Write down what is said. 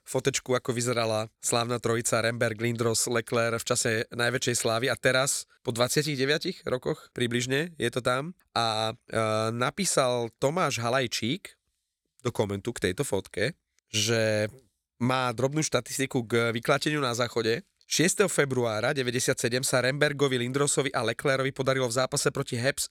fotečku, ako vyzerala slávna trojica Remberg, Lindros, Leclerc v čase najväčšej slávy. A teraz, po 29 rokoch približne je to tam. A e, napísal Tomáš Halajčík do komentu k tejto fotke, že má drobnú štatistiku k vyklateniu na záchode, 6. februára 1997 sa Rembergovi, Lindrosovi a Leclercovi podarilo v zápase proti Heps